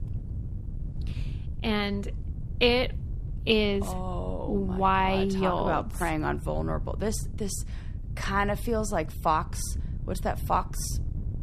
And it is oh wide about preying on vulnerable. This this kind of feels like Fox. What's that fox?